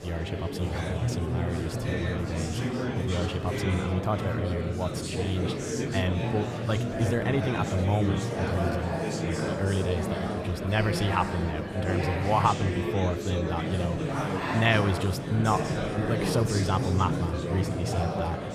Irish hip hop scene have a lot of similarities to the early days of the Irish hip hop scene. And we talked about earlier what's changed. Um, but like, is there anything at the moment in terms of like the early days that you could just never see happening now in terms of what happened before Flynn that, you know, now is just not like so for example, Mathman recently said that